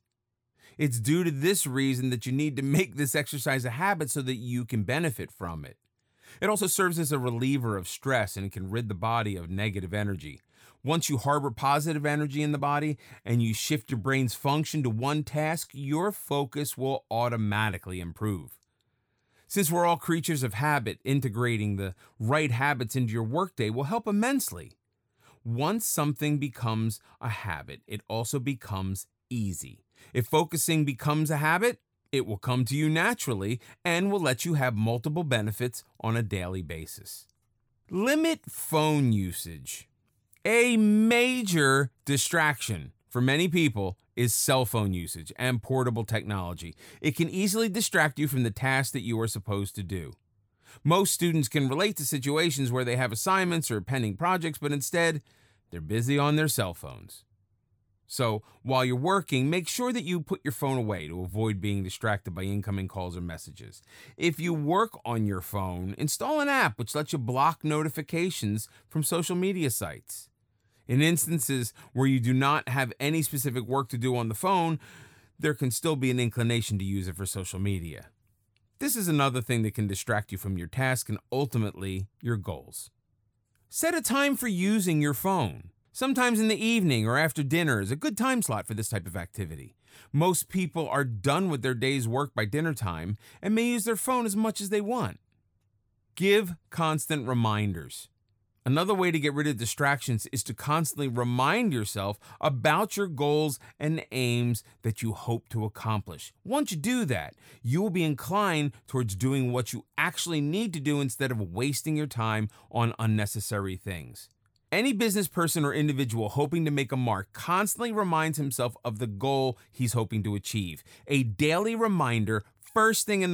It's due to this reason that you need to make this exercise a habit so that you can benefit from it. It also serves as a reliever of stress and can rid the body of negative energy. Once you harbor positive energy in the body and you shift your brain's function to one task, your focus will automatically improve. Since we're all creatures of habit, integrating the right habits into your workday will help immensely. Once something becomes a habit, it also becomes easy. If focusing becomes a habit, it will come to you naturally and will let you have multiple benefits on a daily basis limit phone usage a major distraction for many people is cell phone usage and portable technology it can easily distract you from the tasks that you are supposed to do most students can relate to situations where they have assignments or pending projects but instead they're busy on their cell phones so, while you're working, make sure that you put your phone away to avoid being distracted by incoming calls or messages. If you work on your phone, install an app which lets you block notifications from social media sites. In instances where you do not have any specific work to do on the phone, there can still be an inclination to use it for social media. This is another thing that can distract you from your task and ultimately your goals. Set a time for using your phone. Sometimes in the evening or after dinner is a good time slot for this type of activity. Most people are done with their day's work by dinner time and may use their phone as much as they want. Give constant reminders. Another way to get rid of distractions is to constantly remind yourself about your goals and aims that you hope to accomplish. Once you do that, you will be inclined towards doing what you actually need to do instead of wasting your time on unnecessary things. Any business person or individual hoping to make a mark constantly reminds himself of the goal he's hoping to achieve. A daily reminder, first thing in